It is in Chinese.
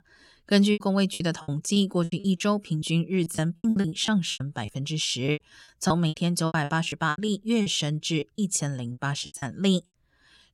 。根据公卫局的统计，过去一周平均日增病例上升百分之十，从每天九百八十八例跃升至一千零八十三例